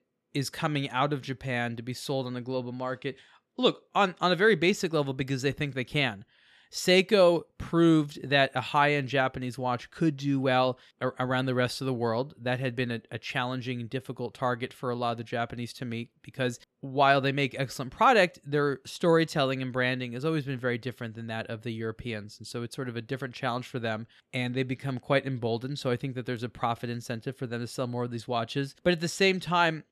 is coming out of Japan to be sold on the global market. Look, on, on a very basic level, because they think they can. Seiko proved that a high end Japanese watch could do well ar- around the rest of the world. That had been a, a challenging and difficult target for a lot of the Japanese to meet because while they make excellent product, their storytelling and branding has always been very different than that of the Europeans. And so it's sort of a different challenge for them. And they become quite emboldened. So I think that there's a profit incentive for them to sell more of these watches. But at the same time,